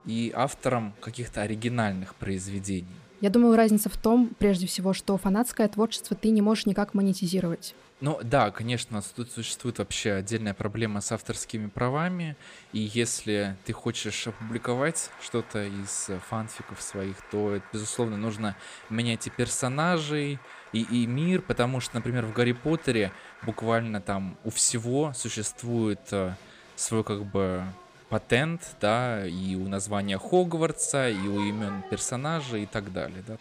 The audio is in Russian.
и автором каких-то оригинальных произведений. Я думаю разница в том, прежде всего, что фанатское творчество ты не можешь никак монетизировать. Ну да, конечно, тут существует вообще отдельная проблема с авторскими правами, и если ты хочешь опубликовать что-то из фанфиков своих, то это безусловно нужно менять и персонажей и, и мир, потому что, например, в Гарри Поттере буквально там у всего существует свой как бы патент, да, и у названия Хогвартса, и у имен персонажей и так далее. Да?